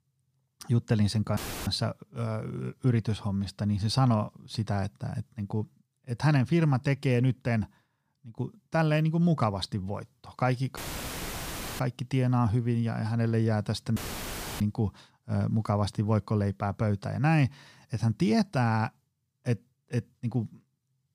juttelin sen kanssa ö, yrityshommista, niin se sanoi sitä, että et, niinku, et hänen firma tekee nyt niinku, tälleen niinku, mukavasti voitto. Kaikki, kaikki tienaa hyvin ja, ja hänelle jää tästä niinku, ö, mukavasti voikko leipää pöytä ja näin. Et hän tietää, että et, niinku,